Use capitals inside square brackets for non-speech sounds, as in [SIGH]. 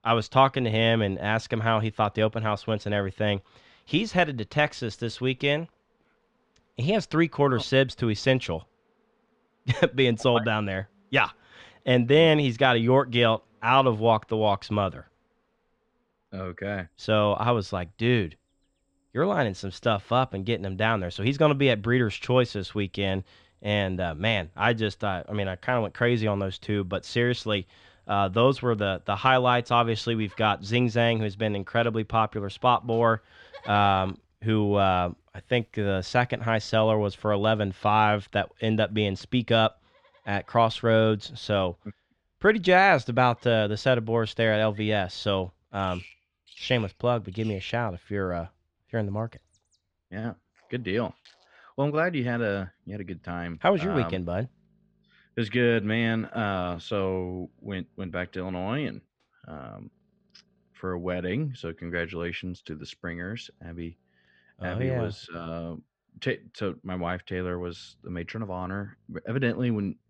I was talking to him and asked him how he thought the open house went and everything. He's headed to Texas this weekend. And he has three quarter oh. sibs to Essential [LAUGHS] being sold down there. Yeah, and then he's got a York Gilt out of Walk the Walk's mother. Okay. So I was like, dude, you're lining some stuff up and getting them down there. So he's going to be at Breeder's Choice this weekend. And uh, man, I just—I I mean, I kind of went crazy on those two. But seriously, uh, those were the the highlights. Obviously, we've got Zing Zang, who's been incredibly popular spot boar, um, who uh, I think the second high seller was for eleven five. That ended up being Speak Up at Crossroads. So pretty jazzed about uh, the set of bores there at LVS. So um, shameless plug, but give me a shout if you're uh, if you're in the market. Yeah, good deal. Well, I'm glad you had a you had a good time. How was your um, weekend, Bud? It was good, man. Uh, so went went back to Illinois and um, for a wedding. So, congratulations to the Springers, Abby. Abby oh, yeah. was so uh, t- my wife Taylor was the matron of honor. Evidently, when